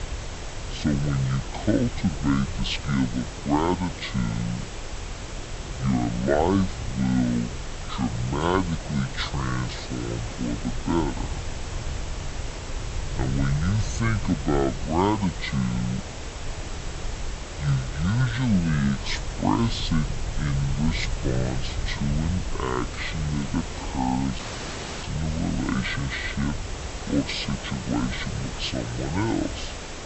So when you cultivate the skill of gratitude, your life will dramatically transform for the better. And when you think about gratitude, you usually express it in response to an action that occurs in a relationship or situation with someone else.